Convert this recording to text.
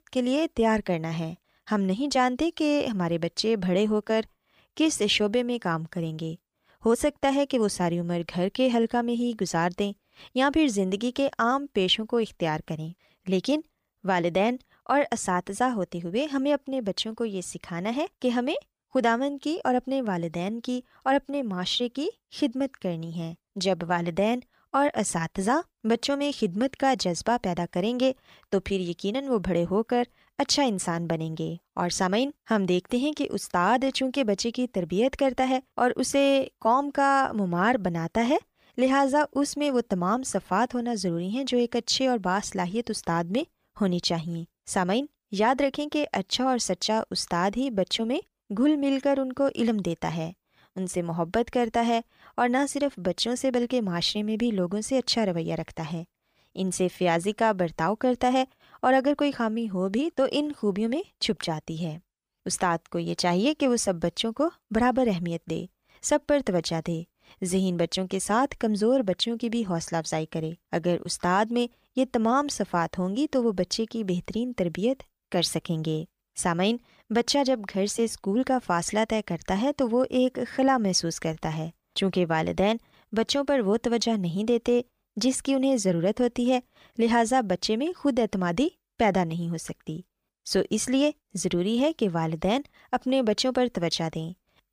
کے لیے تیار کرنا ہے ہم نہیں جانتے کہ ہمارے بچے بڑے ہو کر کس شعبے میں کام کریں گے ہو سکتا ہے کہ وہ ساری عمر گھر کے حلقہ میں ہی گزار دیں یا پھر زندگی کے عام پیشوں کو اختیار کریں لیکن والدین اور اساتذہ ہوتے ہوئے ہمیں اپنے بچوں کو یہ سکھانا ہے کہ ہمیں خداون کی اور اپنے والدین کی اور اپنے معاشرے کی خدمت کرنی ہے جب والدین اور اساتذہ بچوں میں خدمت کا جذبہ پیدا کریں گے تو پھر یقیناً وہ بڑے ہو کر اچھا انسان بنیں گے اور سامعین ہم دیکھتے ہیں کہ استاد چونکہ بچے کی تربیت کرتا ہے اور اسے قوم کا ممار بناتا ہے لہٰذا اس میں وہ تمام صفات ہونا ضروری ہیں جو ایک اچھے اور باصلاحیت استاد میں ہونی چاہئیں سامعین یاد رکھیں کہ اچھا اور سچا استاد ہی بچوں میں گھل مل کر ان کو علم دیتا ہے ان سے محبت کرتا ہے اور نہ صرف بچوں سے بلکہ معاشرے میں بھی لوگوں سے اچھا رویہ رکھتا ہے ان سے فیاضی کا برتاؤ کرتا ہے اور اگر کوئی خامی ہو بھی تو ان خوبیوں میں چھپ جاتی ہے استاد کو یہ چاہیے کہ وہ سب بچوں کو برابر اہمیت دے سب پر توجہ دے ذہین بچوں کے ساتھ کمزور بچوں کی بھی حوصلہ افزائی کرے اگر استاد میں یہ تمام صفات ہوں گی تو وہ بچے کی بہترین تربیت کر سکیں گے سامعین بچہ جب گھر سے اسکول کا فاصلہ طے کرتا ہے تو وہ ایک خلا محسوس کرتا ہے چونکہ والدین بچوں پر وہ توجہ نہیں دیتے جس کی انہیں ضرورت ہوتی ہے لہذا بچے میں خود اعتمادی پیدا نہیں ہو سکتی سو اس لیے ضروری ہے کہ والدین اپنے بچوں پر توجہ دیں